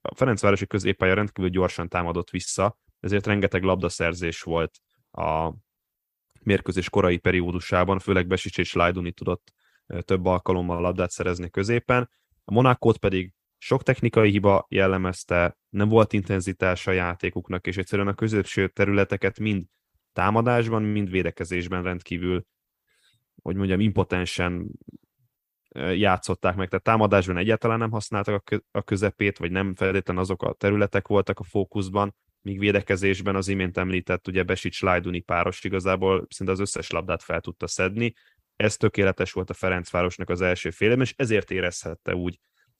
a Ferencvárosi középpálya rendkívül gyorsan támadott vissza, ezért rengeteg labdaszerzés volt a mérkőzés korai periódusában, főleg Besics és Lajduni tudott több alkalommal a labdát szerezni középen. A monakót pedig sok technikai hiba jellemezte, nem volt intenzitása a játékuknak, és egyszerűen a középső területeket mind támadásban, mind védekezésben rendkívül, hogy mondjam, impotensen játszották meg. Tehát támadásban egyáltalán nem használtak a, köz- a közepét, vagy nem feltétlenül azok a területek voltak a fókuszban, míg védekezésben az imént említett, ugye Besics-Lajduni páros igazából szinte az összes labdát fel tudta szedni, ez tökéletes volt a Ferencvárosnak az első félem, és ezért érezhette úgy